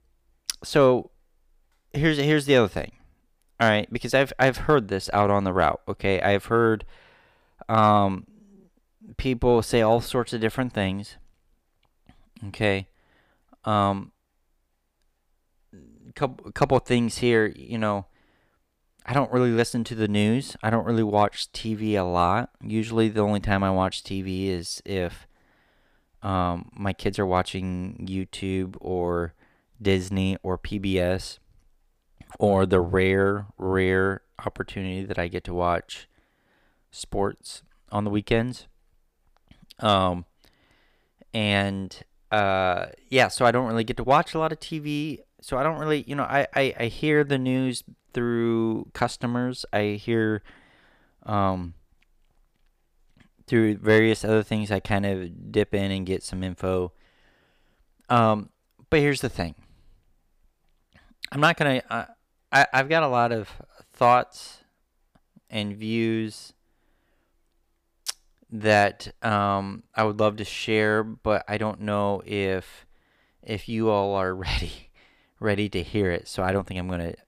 so here's here's the other thing all right because i've i've heard this out on the route okay i've heard um, people say all sorts of different things Okay. Um, a, couple, a couple of things here. You know, I don't really listen to the news. I don't really watch TV a lot. Usually, the only time I watch TV is if um, my kids are watching YouTube or Disney or PBS or the rare, rare opportunity that I get to watch sports on the weekends. Um, and uh yeah so i don't really get to watch a lot of tv so i don't really you know I, I i hear the news through customers i hear um through various other things i kind of dip in and get some info um but here's the thing i'm not gonna uh, i i've got a lot of thoughts and views that um, i would love to share but i don't know if if you all are ready ready to hear it so i don't think i'm gonna